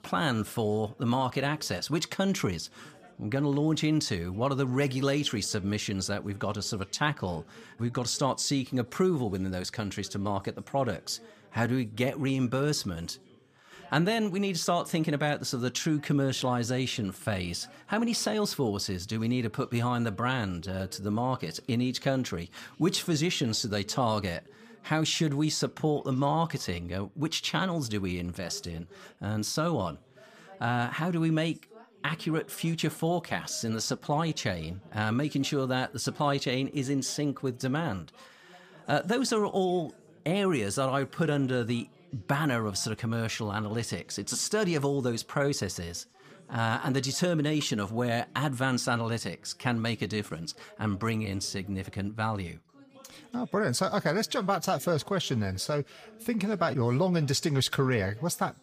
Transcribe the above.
plan for the market access which countries we're going to launch into what are the regulatory submissions that we've got to sort of tackle? We've got to start seeking approval within those countries to market the products. How do we get reimbursement? And then we need to start thinking about the sort of the true commercialization phase. How many sales forces do we need to put behind the brand uh, to the market in each country? Which physicians do they target? How should we support the marketing? Uh, which channels do we invest in? And so on. Uh, how do we make Accurate future forecasts in the supply chain, uh, making sure that the supply chain is in sync with demand. Uh, those are all areas that I would put under the banner of sort of commercial analytics. It's a study of all those processes uh, and the determination of where advanced analytics can make a difference and bring in significant value. Oh, brilliant! So, okay, let's jump back to that first question then. So, thinking about your long and distinguished career, what's that